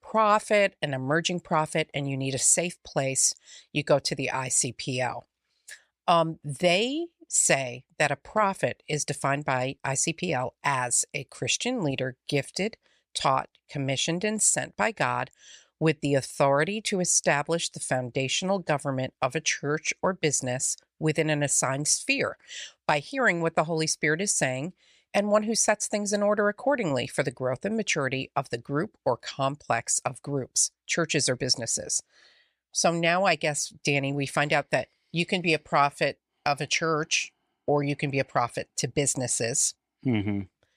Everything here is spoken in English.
prophet, an emerging prophet, and you need a safe place, you go to the ICPL. Um, they Say that a prophet is defined by ICPL as a Christian leader gifted, taught, commissioned, and sent by God with the authority to establish the foundational government of a church or business within an assigned sphere by hearing what the Holy Spirit is saying and one who sets things in order accordingly for the growth and maturity of the group or complex of groups, churches, or businesses. So now I guess, Danny, we find out that you can be a prophet of a church or you can be a prophet to businesses mm-hmm.